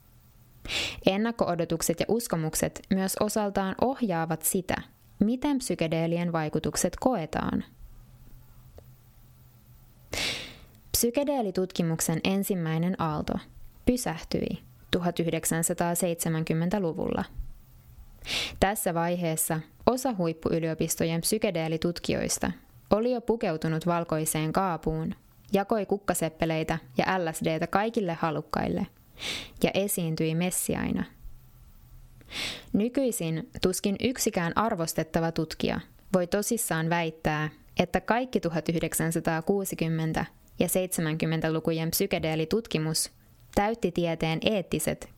Ennakkoodotukset ja uskomukset myös osaltaan ohjaavat sitä miten psykedeelien vaikutukset koetaan. Psykedeelitutkimuksen ensimmäinen aalto pysähtyi 1970-luvulla. Tässä vaiheessa osa huippuyliopistojen psykedeelitutkijoista oli jo pukeutunut valkoiseen kaapuun, jakoi kukkaseppeleitä ja LSDtä kaikille halukkaille ja esiintyi messiaina Nykyisin tuskin yksikään arvostettava tutkija voi tosissaan väittää, että kaikki 1960- ja 70-lukujen psykedeelitutkimus täytti tieteen eettiset